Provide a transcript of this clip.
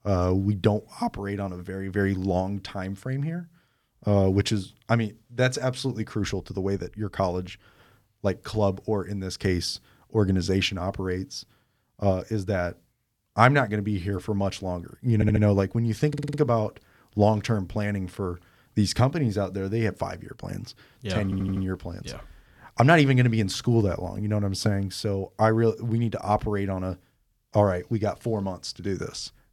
uh, we don't operate on a very, very long time frame here uh which is i mean that's absolutely crucial to the way that your college like club or in this case organization operates uh is that i'm not going to be here for much longer you know like when you think about long term planning for these companies out there they have 5 year plans 10 yeah. year plans yeah. i'm not even going to be in school that long you know what i'm saying so i really we need to operate on a all right we got 4 months to do this